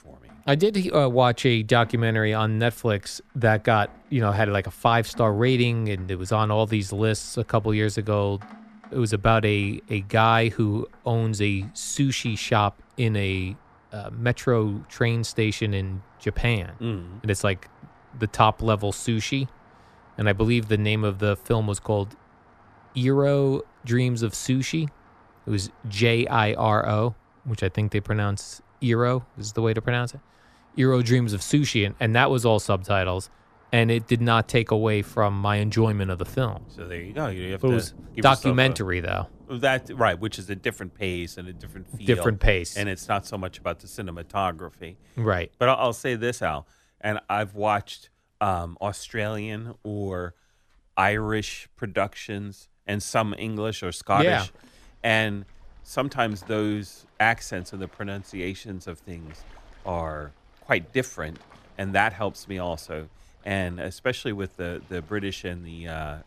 me. I did uh, watch a documentary on Netflix that got, you know, had like a five star rating, and it was on all these lists a couple years ago. It was about a a guy who owns a sushi shop in a uh, metro train station in Japan, mm. and it's like the top level sushi, and I believe the name of the film was called Ero. Dreams of Sushi. It was J I R O, which I think they pronounce Eero Is the way to pronounce it. Eero dreams of sushi, and, and that was all subtitles, and it did not take away from my enjoyment of the film. So there you go. You have to it was give documentary, a, though. That right, which is a different pace and a different feel. Different pace, and it's not so much about the cinematography, right? But I'll, I'll say this, Al, and I've watched um Australian or Irish productions. And some English or Scottish. Yeah. And sometimes those accents and the pronunciations of things are quite different. And that helps me also. And especially with the, the British and the